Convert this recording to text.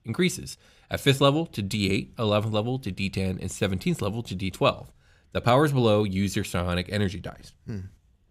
increases at fifth level to d8 11th level to d10 and 17th level to d12 the powers below use your psionic energy dice. Hmm.